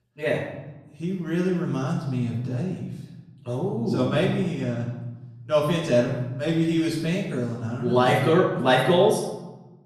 yeah, he really reminds me of Dave. Oh, so maybe, uh no offense, Adam, maybe he was fangirling. I don't know. Life, go- life goals.